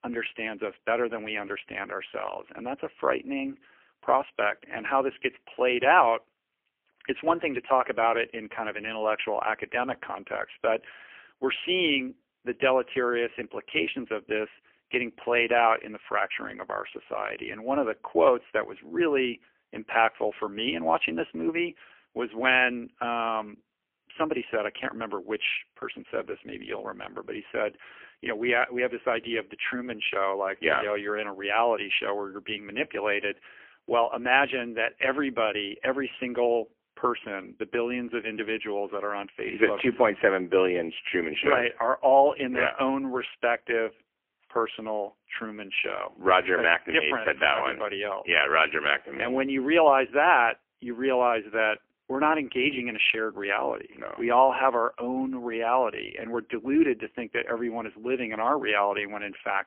understands us better than we understand ourselves. And that's a frightening prospect. And how this gets played out, it's one thing to talk about it in kind of an intellectual academic context, but we're seeing the deleterious implications of this getting played out in the fracturing of our society. And one of the quotes that was really impactful for me in watching this movie was when. Um, Somebody said, I can't remember which person said this, maybe you'll remember, but he said, You know, we ha- we have this idea of the Truman Show, like, yeah. you know, you're in a reality show where you're being manipulated. Well, imagine that everybody, every single person, the billions of individuals that are on Facebook. He 2.7 billion Truman Shows. Right. Are all in their yeah. own respective personal Truman Show. Roger That's McNamee different said from that everybody one. Else. Yeah, Roger McNamee. And when you realize that, you realize that. We're not engaging in a shared reality. No. We all have our own reality, and we're deluded to think that everyone is living in our reality when, in